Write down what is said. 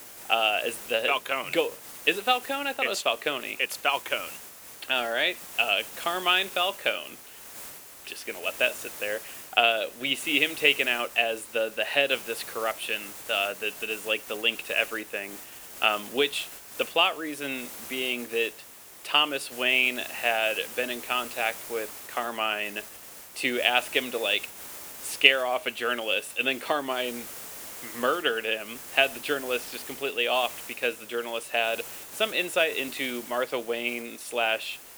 uh, as the Falcone. Go- Is it Falcone? I thought it's, it was Falcone. It's Falcone. Alright. Uh Carmine Falcone. Just gonna let that sit there. Uh we see him taken out as the the head of this corruption, the that that is like the link to everything. Um, which the plot reason being that Thomas Wayne had been in contact with Carmine to ask him to like scare off a journalist, and then Carmine Murdered him. Had the journalist just completely off because the journalist had some insight into Martha Wayne slash,